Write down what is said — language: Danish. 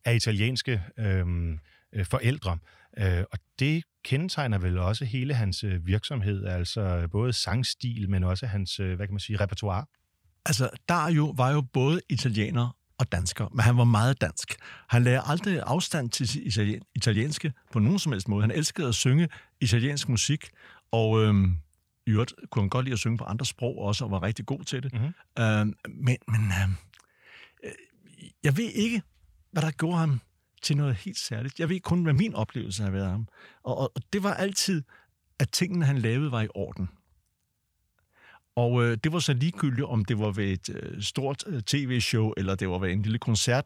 af italienske øh, forældre. Og det kendetegner vel også hele hans virksomhed, altså både sangstil, men også hans, hvad kan man sige, repertoire. Altså, der jo var jo både italiener og dansker. men han var meget dansk. Han lagde aldrig afstand til det, italienske, på nogen som helst måde. Han elskede at synge italiensk musik, og øh, i øvrigt kunne han godt lide at synge på andre sprog også, og var rigtig god til det. Mm-hmm. Øh, men men øh, jeg ved ikke, hvad der gjorde ham til noget helt særligt. Jeg ved kun, hvad min oplevelse har været af ham. Og, og det var altid, at tingene han lavede, var i orden. Og øh, det var så ligegyldigt, om det var ved et øh, stort øh, tv-show, eller det var ved en lille koncert,